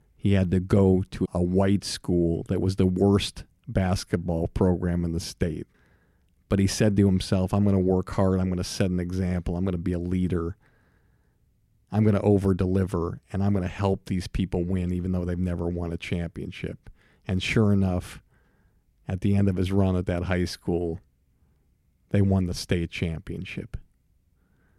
he had to go to a white school that was the worst basketball program in the state. But he said to himself, I'm going to work hard. I'm going to set an example. I'm going to be a leader. I'm going to over deliver and I'm going to help these people win, even though they've never won a championship. And sure enough, at the end of his run at that high school, they won the state championship.